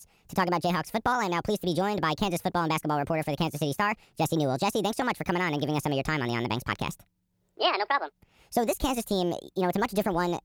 to talk about jayhawks football i am now pleased to be joined by kansas football and basketball reporter for the kansas city star jesse newell jesse thanks so much for coming on and giving us some of your time on the on the banks podcast yeah no problem so, this Kansas team, you know, it's a much different one